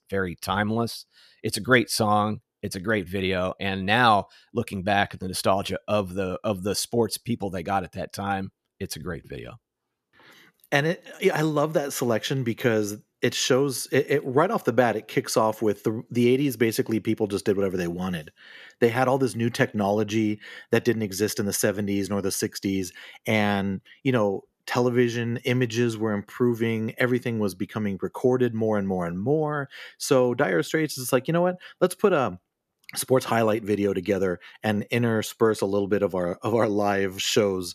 very timeless it's a great song it's a great video and now looking back at the nostalgia of the of the sports people they got at that time it's a great video and it i love that selection because it shows it, it right off the bat it kicks off with the, the 80s basically people just did whatever they wanted they had all this new technology that didn't exist in the 70s nor the 60s and you know Television images were improving everything was becoming recorded more and more and more so dire Straits is like you know what let's put a sports highlight video together and intersperse a little bit of our of our live shows